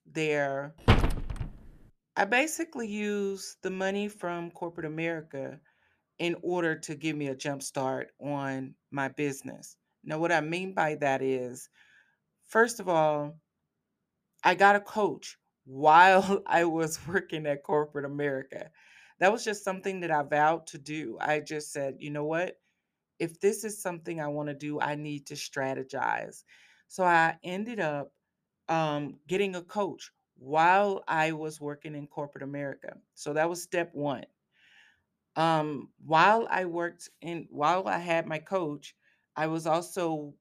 there i basically used the money from corporate america in order to give me a jump start on my business now what i mean by that is first of all I got a coach while I was working at corporate America. That was just something that I vowed to do. I just said, you know what? If this is something I want to do, I need to strategize. So I ended up um, getting a coach while I was working in corporate America. So that was step one. Um, While I worked in, while I had my coach, I was also